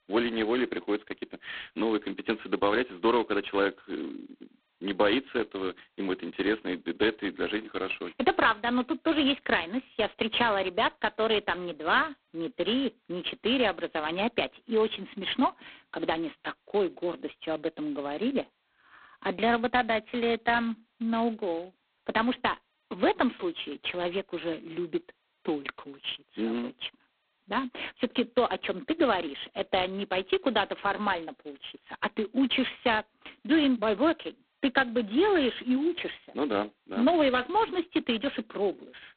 Волей-неволей приходится какие-то новые компетенции добавлять. Здорово, когда человек не боится этого, ему это интересно, и для жизни хорошо. Это правда, но тут тоже есть крайность. Я встречала ребят, которые там не два, не три, не четыре образования, а пять. И очень смешно, когда они с такой гордостью об этом говорили, а для работодателя это no-go. Потому что в этом случае человек уже любит только учиться mm-hmm. обычно. Да? Все-таки то, о чем ты говоришь, это не пойти куда-то формально поучиться А ты учишься doing by working Ты как бы делаешь и учишься ну да, да. Новые возможности ты идешь и